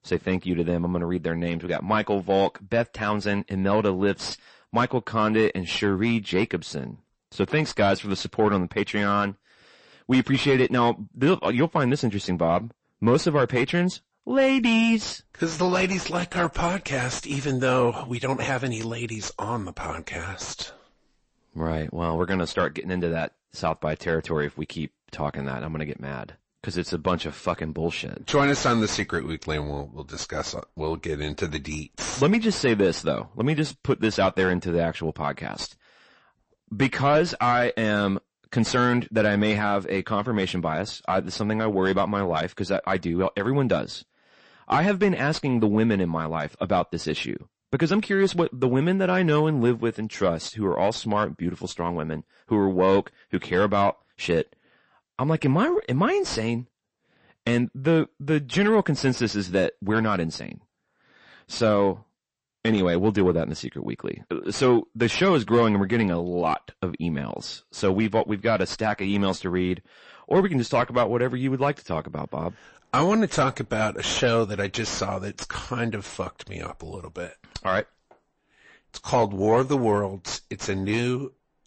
say thank you to them. I'm going to read their names. We got Michael Volk, Beth Townsend, Imelda Lifts, Michael Condit, and Cherie Jacobson. So, thanks, guys, for the support on the Patreon. We appreciate it. Now, you'll find this interesting, Bob. Most of our patrons, ladies. Because the ladies like our podcast, even though we don't have any ladies on the podcast. Right. Well, we're going to start getting into that South by territory if we keep talking that. I'm going to get mad. Because it's a bunch of fucking bullshit. Join us on the Secret Weekly, and we'll we'll discuss. Uh, we'll get into the deets. Let me just say this, though. Let me just put this out there into the actual podcast, because I am concerned that I may have a confirmation bias. I, something I worry about in my life because I, I do. Everyone does. I have been asking the women in my life about this issue because I'm curious what the women that I know and live with and trust, who are all smart, beautiful, strong women, who are woke, who care about shit. I'm like, am I am I insane? And the the general consensus is that we're not insane. So, anyway, we'll deal with that in the secret weekly. So the show is growing, and we're getting a lot of emails. So we've we've got a stack of emails to read, or we can just talk about whatever you would like to talk about, Bob. I want to talk about a show that I just saw that's kind of fucked me up a little bit. All right, it's called War of the Worlds. It's a new